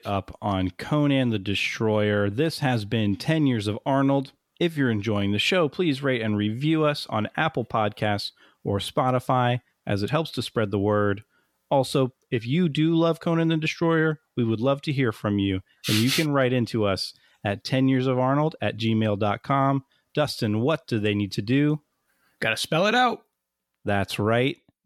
up on Conan the Destroyer. This has been 10 Years of Arnold. If you're enjoying the show, please rate and review us on Apple Podcasts or Spotify, as it helps to spread the word. Also, if you do love Conan the Destroyer, we would love to hear from you. And you can write into us at 10yearsofarnold at gmail.com. Dustin, what do they need to do? Got to spell it out. That's right